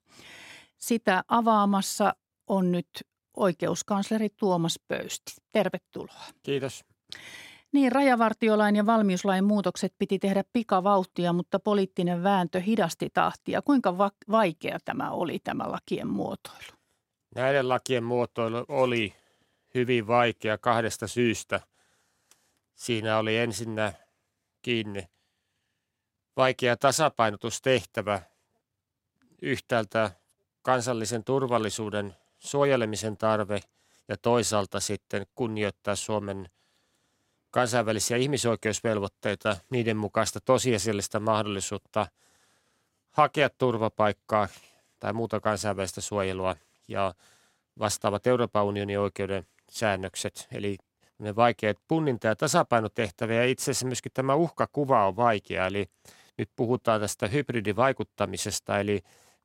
Sitä avaamassa on nyt oikeuskansleri Tuomas Pöysti. Tervetuloa. Kiitos. Niin, rajavartiolain ja valmiuslain muutokset piti tehdä pika vauhtia, mutta poliittinen vääntö hidasti tahtia. Kuinka vaikea tämä oli, tämä lakien muotoilu? Näiden lakien muotoilu oli hyvin vaikea kahdesta syystä. Siinä oli ensinnäkin vaikea tasapainotustehtävä yhtäältä kansallisen turvallisuuden suojelemisen tarve ja toisaalta sitten kunnioittaa Suomen kansainvälisiä ihmisoikeusvelvoitteita, niiden mukaista tosiasiallista mahdollisuutta hakea turvapaikkaa tai muuta kansainvälistä suojelua ja vastaavat Euroopan unionin oikeuden säännökset. Eli ne vaikeat punninta- ja tasapainotehtäviä ja itse asiassa myöskin tämä uhkakuva on vaikea. Eli nyt puhutaan tästä hybridivaikuttamisesta eli